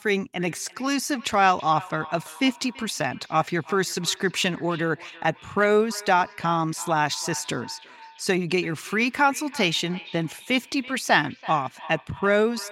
an exclusive trial offer of 50% off your first subscription order at pros.com slash sisters so you get your free consultation then 50% off at